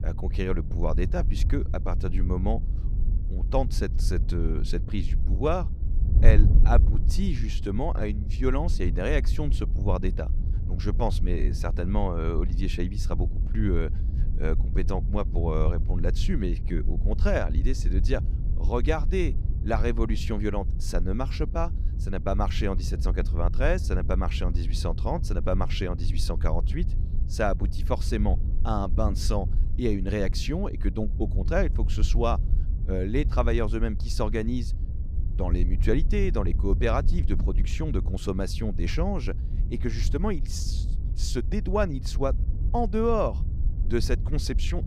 à conquérir le pouvoir d'État, puisque, à partir du moment où on tente cette, cette, euh, cette prise du pouvoir, elle aboutit justement à une violence et à une réaction de ce pouvoir d'État. Donc je pense, mais certainement euh, Olivier Chaiby sera beaucoup plus euh, euh, compétent que moi pour euh, répondre là-dessus, mais que, au contraire, l'idée c'est de dire regardez, la révolution violente, ça ne marche pas, ça n'a pas marché en 1793, ça n'a pas marché en 1830, ça n'a pas marché en 1848, ça aboutit forcément à un bain de sang et à une réaction, et que donc au contraire, il faut que ce soit euh, les travailleurs eux-mêmes qui s'organisent dans les mutualités, dans les coopératives de production, de consommation, d'échange, et que justement ils, s- ils se dédouanent, ils soient en dehors de cette conception